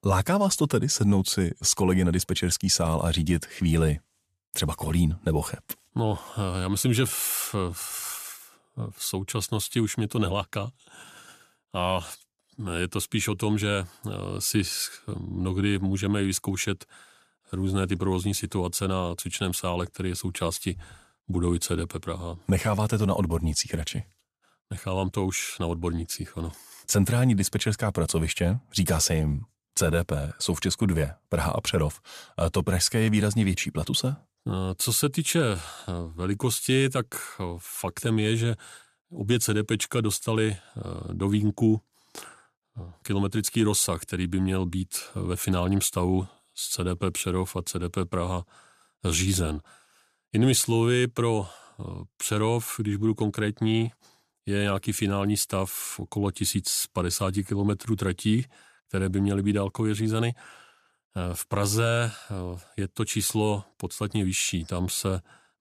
Láká vás to tedy sednout si s kolegy na dispečerský sál a řídit chvíli třeba kolín nebo chep? No, já myslím, že v, v, v současnosti už mě to neláká. A je to spíš o tom, že si mnohdy můžeme vyzkoušet různé ty provozní situace na cvičném sále, který je součástí budou i CDP Praha. Necháváte to na odbornících radši? Nechávám to už na odbornících, ano. Centrální dispečerská pracoviště, říká se jim CDP, jsou v Česku dvě, Praha a Přerov. To pražské je výrazně větší, platu se? Co se týče velikosti, tak faktem je, že obě CDPčka dostali do vínku kilometrický rozsah, který by měl být ve finálním stavu z CDP Přerov a CDP Praha řízen. Jinými slovy pro Přerov, když budu konkrétní, je nějaký finální stav okolo 1050 km tratí, které by měly být dálkově řízeny. V Praze je to číslo podstatně vyšší, tam se